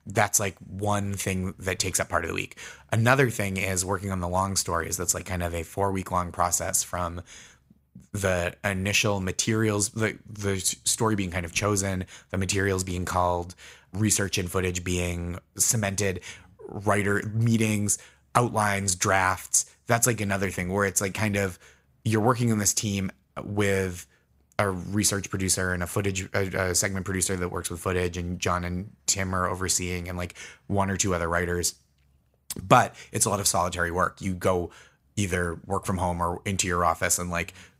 That's like one thing that takes up part of the week. Another thing is working on the long stories. That's like kind of a four-week-long process from the initial materials, the the story being kind of chosen, the materials being called, research and footage being cemented, writer meetings, outlines, drafts. That's like another thing where it's like kind of you're working on this team with a research producer and a footage a, a segment producer that works with footage and john and tim are overseeing and like one or two other writers but it's a lot of solitary work you go either work from home or into your office and like